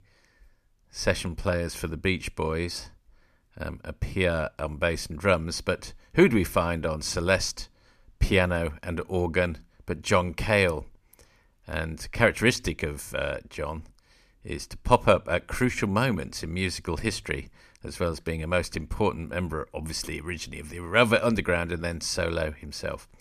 session players for the Beach Boys, um, appear on bass and drums. But who do we find on Celeste piano and organ but John Cale? And characteristic of uh, John is to pop up at crucial moments in musical history, as well as being a most important member, obviously originally of the Rubber Underground and then solo himself.